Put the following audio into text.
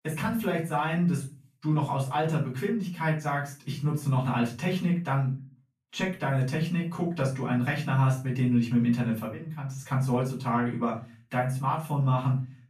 Es kann vielleicht sein, dass du noch aus alter Bequemlichkeit sagst, ich nutze noch eine alte Technik, dann check deine technik guck dass du einen rechner hast mit dem du dich mit dem internet verbinden kannst das kannst du heutzutage über dein smartphone machen